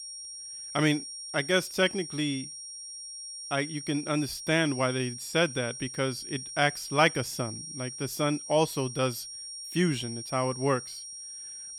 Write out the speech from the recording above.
I mean, I guess technically, I you can understand why they said that because it acts like a sun. Like the sun also does fusion. It's how it works.